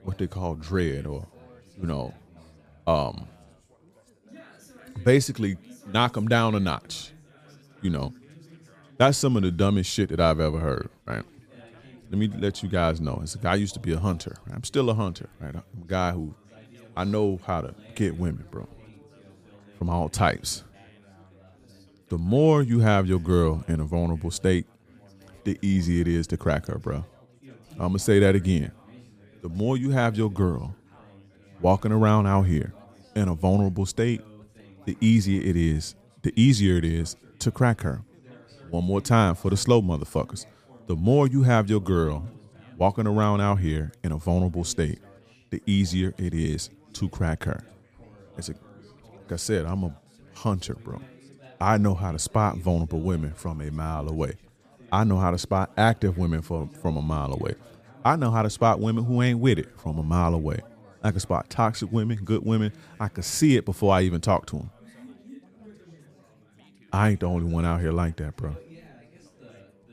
what they call dread or you know um, basically knock them down a notch you know that's some of the dumbest shit that i've ever heard right let me let you guys know As a guy I used to be a hunter right? i'm still a hunter right i'm a guy who I know how to get women, bro. From all types. The more you have your girl in a vulnerable state, the easier it is to crack her, bro. I'm gonna say that again. The more you have your girl walking around out here in a vulnerable state, the easier it is, the easier it is to crack her. One more time for the slow motherfuckers. The more you have your girl walking around out here in a vulnerable state, the easier it is. To crack her, it's like I said. I'm a hunter, bro. I know how to spot vulnerable women from a mile away. I know how to spot active women from from a mile away. I know how to spot women who ain't with it from a mile away. I can spot toxic women, good women. I can see it before I even talk to them. I ain't the only one out here like that, bro.